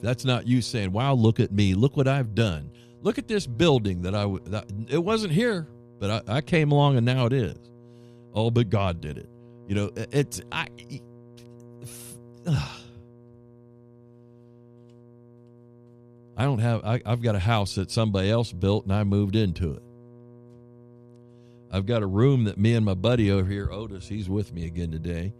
That's not you saying, wow, look at me. Look what I've done. Look at this building that I, that, it wasn't here, but I, I came along and now it is. Oh, but God did it. You know, it, it's, I, I don't have, I, I've got a house that somebody else built and I moved into it. I've got a room that me and my buddy over here, Otis, he's with me again today.